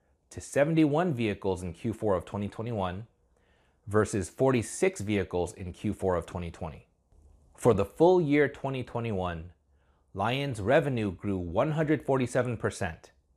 to 71 vehicles in Q4 of 2021 versus 46 vehicles in Q4 of 2020. For the full year 2021, Lions revenue grew 147%.